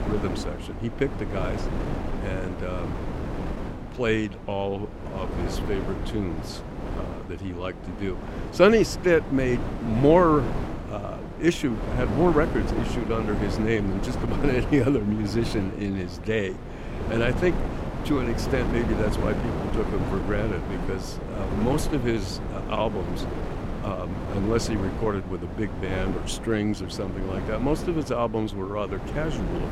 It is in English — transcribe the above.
rhythm section. He picked the guys, and um, Played all of his favorite tunes uh, that he liked to do. Sonny Stitt made more, uh, issued, had more records issued under his name than just about any other musician in his day. And I think to an extent, maybe that's why people took him for granted because uh, most of his uh, albums, um, unless he recorded with a big band or strings or something like that, most of his albums were rather casual